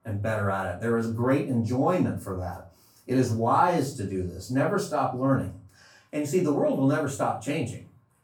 and better at it. There is great enjoyment for that. It is wise to do this. Never stop learning. And you see, the world will never stop changing,